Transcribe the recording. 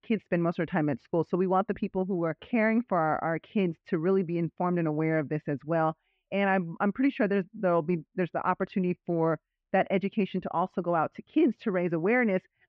kids spend most of their time at school. So we want the people who are caring for our, our kids to really be informed and aware of this as well. And I'm I'm pretty sure there's, there'll be there's the opportunity for that education to also go out to kids to raise awareness